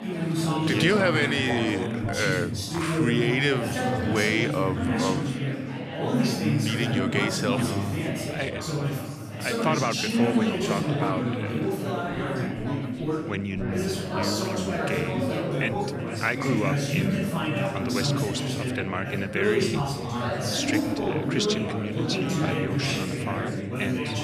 Did yes. you have any uh, creative way of of meeting your gay self? Oh, I, um, I thought about it before when you talked about um, when you knew you were gay, and I grew up in on the west coast of Denmark in a very strict uh, Christian community by the ocean on a farm, and